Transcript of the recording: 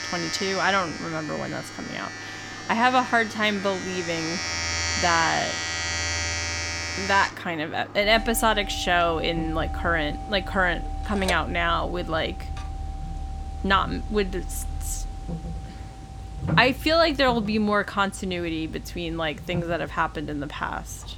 I don't remember when that's coming out. I have a hard time believing that. That kind of ep- an episodic show in like current, like current coming out now would like not would. It's, it's... I feel like there will be more continuity between like things that have happened in the past.